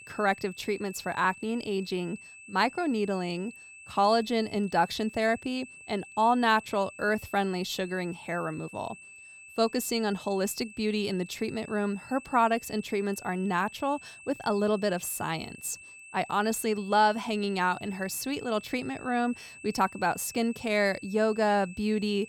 corrective treatments for acne and aging, microneedling, collagen induction therapy, and all natural, earth friendly, sugaring hair removal. Focusing on holistic beauty in the treatment room, her products and treatments are natural with a little bit of science. I honestly love hanging out in her sweet little treatment room. We talk about skincare, yoga, beauty,